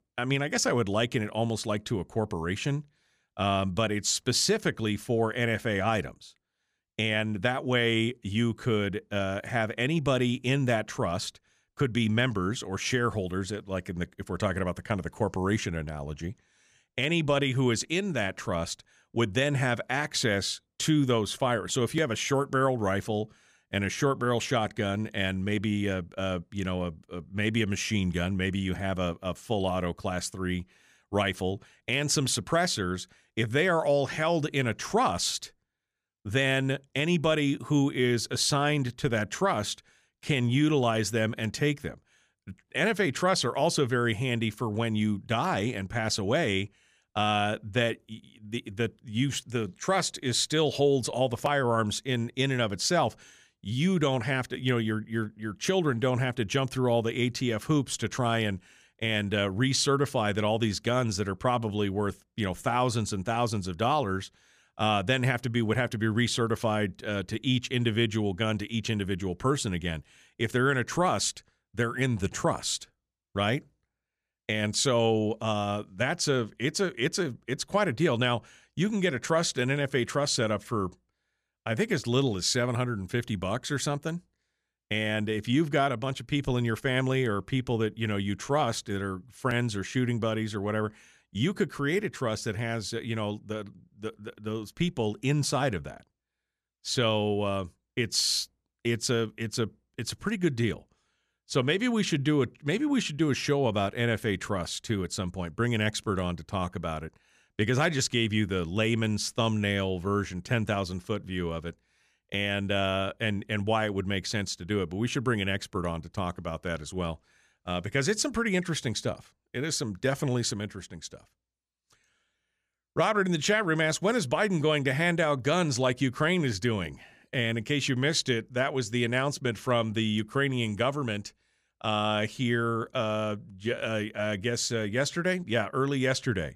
i mean i guess i would liken it almost like to a corporation um, but it's specifically for nfa items and that way you could uh, have anybody in that trust could be members or shareholders at, like in the, if we're talking about the kind of the corporation analogy anybody who is in that trust would then have access to those fires so if you have a short-barreled rifle and a short barrel shotgun, and maybe a, a you know a, a, maybe a machine gun, maybe you have a, a full auto class three rifle and some suppressors. If they are all held in a trust, then anybody who is assigned to that trust can utilize them and take them. NFA trusts are also very handy for when you die and pass away. Uh, that the, the you the trust is still holds all the firearms in in and of itself. You don't have to, you know, your your your children don't have to jump through all the ATF hoops to try and and uh, recertify that all these guns that are probably worth you know thousands and thousands of dollars, uh, then have to be would have to be recertified uh, to each individual gun to each individual person again. If they're in a trust, they're in the trust, right? And so uh, that's a it's a it's a it's quite a deal. Now you can get a trust an NFA trust set up for. I think as little as seven hundred and fifty bucks or something, and if you've got a bunch of people in your family or people that you know you trust that are friends or shooting buddies or whatever, you could create a trust that has you know the, the, the those people inside of that. So uh, it's it's a it's a it's a pretty good deal. So maybe we should do a maybe we should do a show about NFA trust too at some point. Bring an expert on to talk about it. Because I just gave you the layman's thumbnail version, ten thousand foot view of it, and uh, and and why it would make sense to do it. But we should bring an expert on to talk about that as well, uh, because it's some pretty interesting stuff. It is some definitely some interesting stuff. Robert in the chat room asked, "When is Biden going to hand out guns like Ukraine is doing?" And in case you missed it, that was the announcement from the Ukrainian government uh, here. Uh, je- uh, I guess uh, yesterday, yeah, early yesterday.